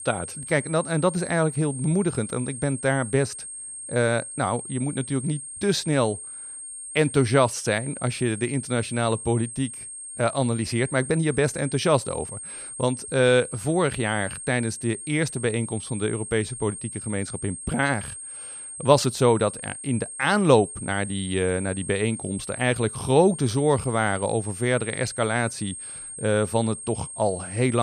Kijk, en dat, en dat is eigenlijk heel bemoedigend. Want ik ben daar best. Uh, nou, je moet natuurlijk niet te snel. Enthousiast zijn als je de internationale politiek uh, analyseert, maar ik ben hier best enthousiast over. Want uh, vorig jaar tijdens de eerste bijeenkomst van de Europese politieke gemeenschap in Praag, was het zo dat in de aanloop naar die, uh, naar die bijeenkomsten eigenlijk grote zorgen waren over verdere escalatie uh, van het toch al heel